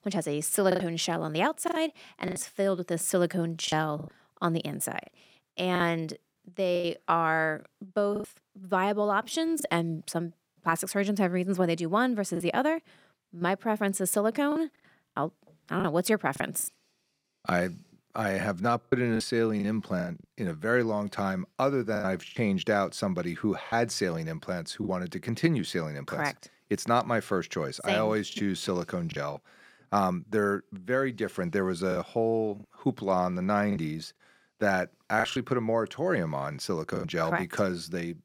which has a silicone shell on the outside and is filled with a silicone gel on the inside. And they are both viable options and some plastic surgeons have reasons why they do one versus the other my preference is silicone I'll, i don't know what's your preference i I have not put in a saline implant in a very long time other than i've changed out somebody who had saline implants who wanted to continue saline implants Correct. it's not my first choice Same. i always choose silicone gel Um, they're very different there was a whole hoopla in the 90s that actually put a moratorium on silicone gel Correct. because they